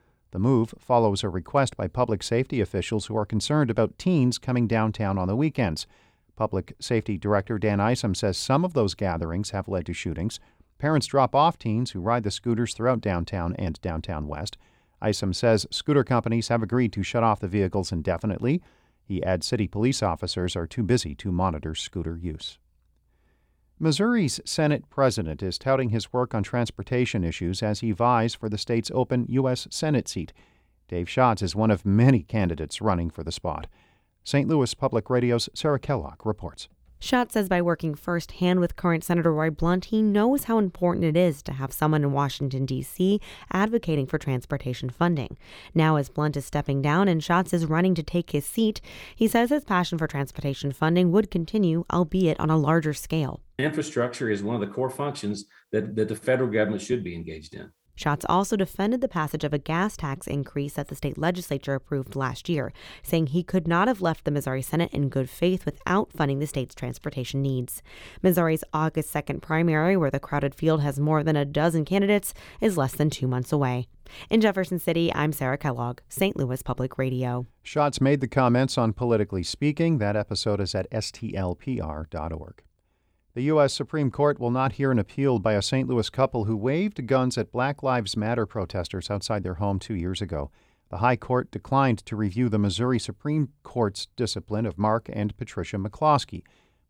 The move follows a request by public safety officials who are concerned about teens coming downtown on the weekends. Public Safety Director Dan Isom says some of those gatherings have led to shootings. Parents drop off teens who ride the scooters throughout downtown and downtown West. Isom says scooter companies have agreed to shut off the vehicles indefinitely. He adds city police officers are too busy to monitor scooter use. Missouri's Senate president is touting his work on transportation issues as he vies for the state's open U.S. Senate seat. Dave Schatz is one of many candidates running for the spot. St. Louis Public Radio's Sarah Kellogg reports. Schatz says by working firsthand with current Senator Roy Blunt, he knows how important it is to have someone in Washington, D.C. advocating for transportation funding. Now, as Blunt is stepping down and Schatz is running to take his seat, he says his passion for transportation funding would continue, albeit on a larger scale. Infrastructure is one of the core functions that, that the federal government should be engaged in. Schatz also defended the passage of a gas tax increase that the state legislature approved last year, saying he could not have left the Missouri Senate in good faith without funding the state's transportation needs. Missouri's August 2nd primary, where the crowded field has more than a dozen candidates, is less than two months away. In Jefferson City, I'm Sarah Kellogg, St. Louis Public Radio. Schatz made the comments on Politically Speaking. That episode is at stlpr.org. The U.S. Supreme Court will not hear an appeal by a St. Louis couple who waved guns at Black Lives Matter protesters outside their home two years ago. The High Court declined to review the Missouri Supreme Court's discipline of Mark and Patricia McCloskey.